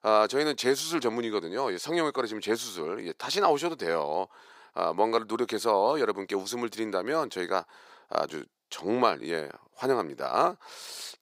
아, 저희는 재수술 전문이거든요. 예, 성형외과를 지금 재수술. 예, 다시 나오셔도 돼요. 아, 뭔가를 노력해서 여러분께 웃음을 드린다면 저희가 아주 정말, 예, 환영합니다.